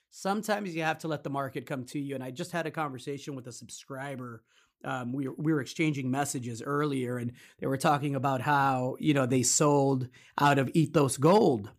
sometimes you have to let the market come to you and i just had a conversation with a subscriber um, we were exchanging messages earlier and they were talking about how you know they sold out of ethos gold